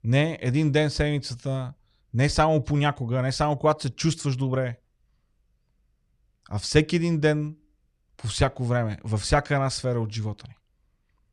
Не един ден седмицата, не само понякога, не само когато се чувстваш добре. А всеки един ден, по всяко време, във всяка една сфера от живота ни.